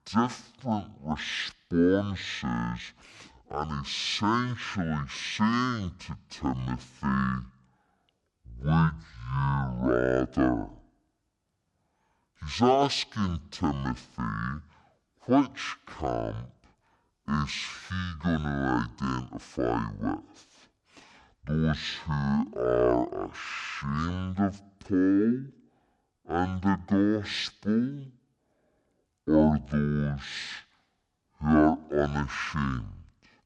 different responses and essentially saying to Timothy, Would you rather? He's asking Timothy, Which camp is he going to identify with? Those who are ashamed of Paul and the gospel or those who are unashamed?